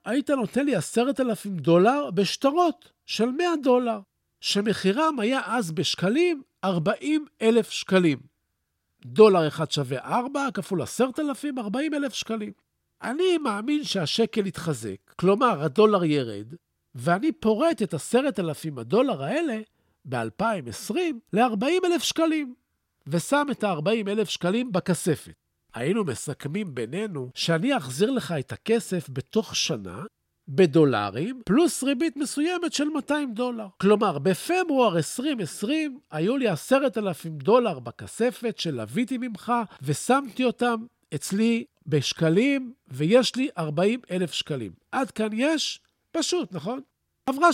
היית נותן לי 10,000 דולר בשטרות של 100 דולר, שמחירם היה אז בשקלים 40,000 שקלים. דולר אחד שווה 4 כפול 10,000, 40,000 שקלים. אני מאמין שהשקל יתחזק, כלומר הדולר ירד. ואני פורט את עשרת אלפים הדולר האלה ב-2020 ל-40 אלף שקלים, ושם את ה-40 אלף שקלים בכספת. היינו מסכמים בינינו שאני אחזיר לך את הכסף בתוך שנה בדולרים, פלוס ריבית מסוימת של 200 דולר. כלומר, בפברואר 2020 היו לי עשרת אלפים דולר בכספת שלוויתי ממך, ושמתי אותם אצלי בשקלים, ויש לי ארבעים אלף שקלים. עד כאן יש. פשוט, נכון? עברה